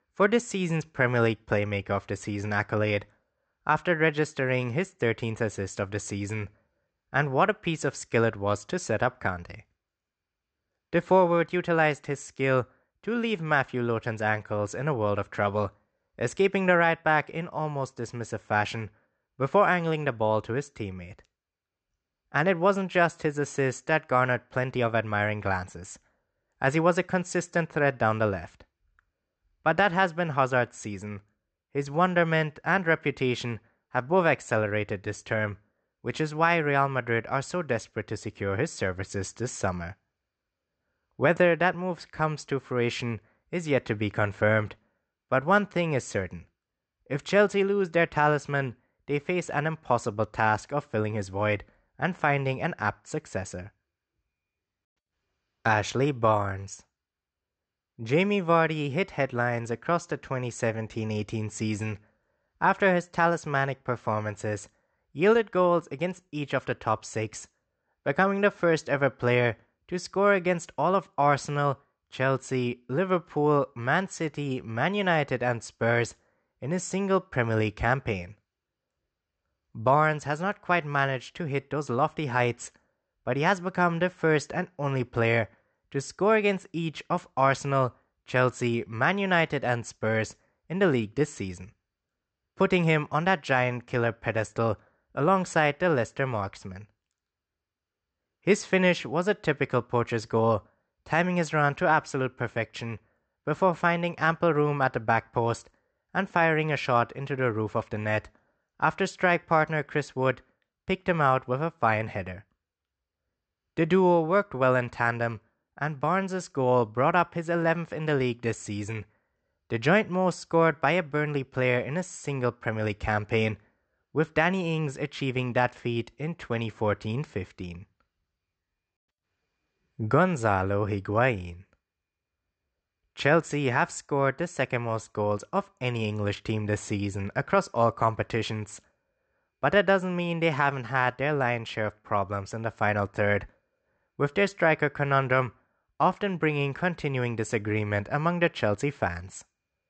for this season's Premier League Playmaker of the Season accolade after registering his 13th assist of the season, and what a piece of skill it was to set up Kante. The forward utilized his skill to leave Matthew Lowton's ankles in a world of trouble, escaping the right back in almost dismissive fashion before angling the ball to his teammate. And it wasn't just his assist that garnered plenty of admiring glances, as he was a consistent threat down the left. But that has been Hazard's season. His wonderment and reputation have both accelerated this term, which is why Real Madrid are so desperate to secure his services this summer. Whether that move comes to fruition is yet to be confirmed, but one thing is certain if Chelsea lose their talisman, they face an impossible task of filling his void. And finding an apt successor. Ashley Barnes Jamie Vardy hit headlines across the 2017 18 season after his talismanic performances yielded goals against each of the top six, becoming the first ever player to score against all of Arsenal, Chelsea, Liverpool, Man City, Man United, and Spurs in a single Premier League campaign barnes has not quite managed to hit those lofty heights but he has become the first and only player to score against each of arsenal chelsea man united and spurs in the league this season putting him on that giant killer pedestal alongside the leicester marksman. his finish was a typical poacher's goal timing his run to absolute perfection before finding ample room at the back post and firing a shot into the roof of the net. After strike partner Chris Wood picked him out with a fine header. The duo worked well in tandem, and Barnes' goal brought up his 11th in the league this season, the joint most scored by a Burnley player in a single Premier League campaign, with Danny Ings achieving that feat in 2014 15. Gonzalo Higuain Chelsea have scored the second most goals of any English team this season across all competitions, but that doesn't mean they haven't had their lion's share of problems in the final third, with their striker conundrum often bringing continuing disagreement among the Chelsea fans.